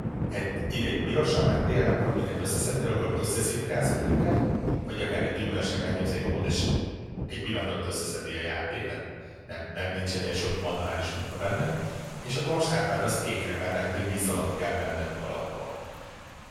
egy idei pirossal mentél, akkor mindent összeszedtél, akkor összeszipkázod őket, vagy akár egy gyümölcsel megnyomsz egy gombot, és egy pillanat alatt összeszedi a játék, tehát nem, nem, nincsen ilyen sok manuális munka benne, és akkor most az kékre, mert lehet, hogy víz alatt kell menned valahova.